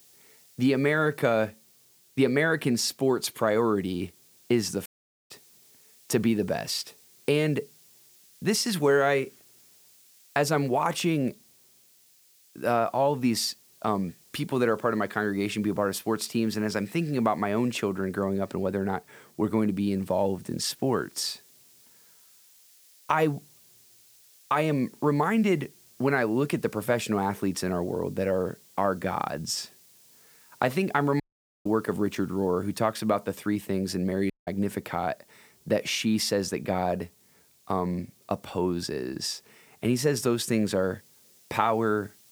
the america the american sports priority is the first to be the best and this is where i as I'm watching uh, all of these um, people that are part of my congregation be a part of sports teams, and as I'm thinking about my own children growing up and whether or not we're going to be involved in sports, I, I am reminded when I look at the professional athletes in our world that are our gods. I think I'm reminded the work of Richard Rohr, who talks about the three things in Mary's Magnificat that she says that God um, opposes. And he says those things are power,